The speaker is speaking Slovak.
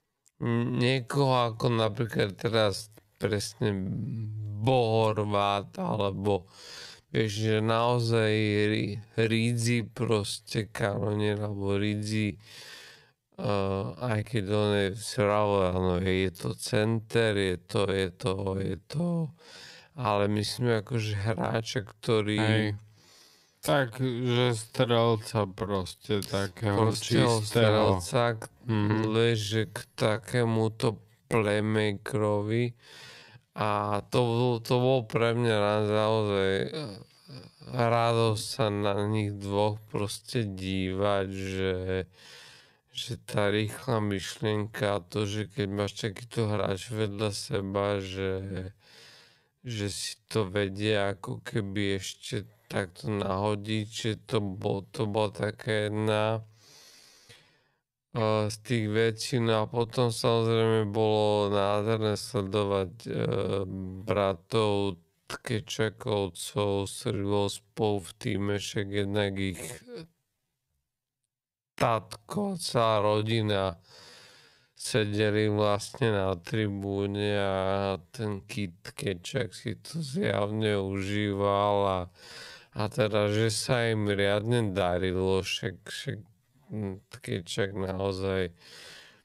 niekoho ako napríklad teraz presne Bohorvát, alebo vieš, že naozaj Rídzi proste, kanonier, alebo Rídzi, uh, aj keď on je v áno, je to center, je to, je to, je to, ale myslím, že akože hráča, ktorý... Hej, tak, že strelca proste, takého čistého. Strelca, hm. k, leže k takémuto playmakerovi A to, to, to bolo pre mňa naozaj radosť sa na nich dvoch proste dívať, že, že, tá rýchla myšlienka to, že keď máš takýto hráč vedľa seba, že, že si to vedia ako keby ešte takto nahodiť, že to, bol, bola taká jedna z tých vecí. No a potom samozrejme bolo nádherné sledovať e, bratov Tkečakovcov, ktorý bol spolu v týme, však jednak ich tatko, celá rodina sedeli vlastne na tribúne a ten kit Kečak si to zjavne užíval a, a teda, že sa im riadne darilo, však, však Kečak naozaj